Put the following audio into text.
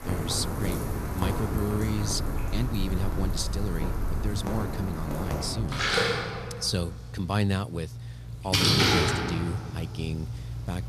There's some great microbreweries, and we even have one distillery, but there's more coming online soon. So, combine that with all the cool things to do hiking,